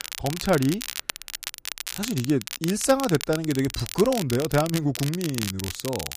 검찰이 사실 이게 일상화됐다는 게 되게 부끄러운데요, 대한민국 국민으로서